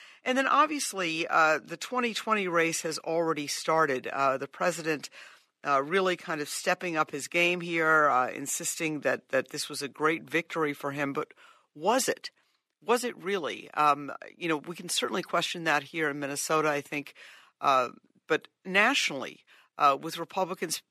And then obviously uh the 2020 race has already started. Uh, the president uh, really kind of stepping up his game here, uh, insisting that that this was a great victory for him, but was it? Was it really? Um, you know, we can certainly question that here in Minnesota, I think. Uh, but nationally, uh, with Republicans